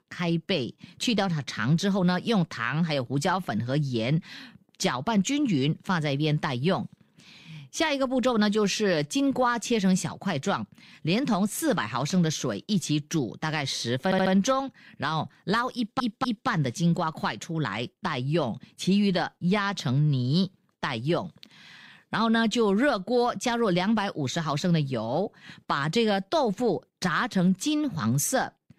开背，去掉它肠之后呢，用糖、还有胡椒粉和盐搅拌均匀，放在一边待用。下一个步骤呢，就是金瓜切成小块状，连同四百毫升的水一起煮大概十分钟，然后捞一半的金瓜块出来待用，其余的压成泥待用。然后呢，就热锅，加入两百五十毫升的油，把这个豆腐炸成金黄色